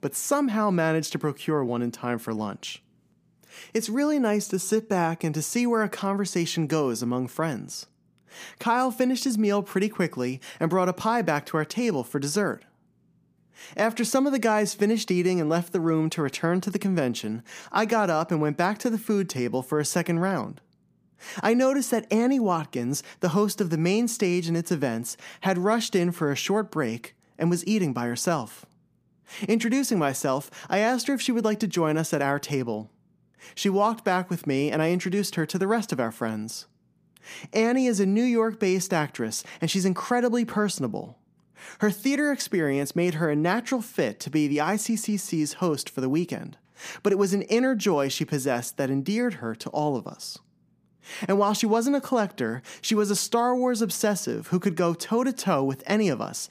but somehow managed to procure one in time for lunch. It's really nice to sit back and to see where a conversation goes among friends. Kyle finished his meal pretty quickly and brought a pie back to our table for dessert. After some of the guys finished eating and left the room to return to the convention, I got up and went back to the food table for a second round. I noticed that Annie Watkins, the host of the main stage and its events, had rushed in for a short break and was eating by herself. Introducing myself, I asked her if she would like to join us at our table. She walked back with me and I introduced her to the rest of our friends. Annie is a New York based actress and she's incredibly personable. Her theater experience made her a natural fit to be the ICCC's host for the weekend, but it was an inner joy she possessed that endeared her to all of us. And while she wasn't a collector, she was a Star Wars obsessive who could go toe to toe with any of us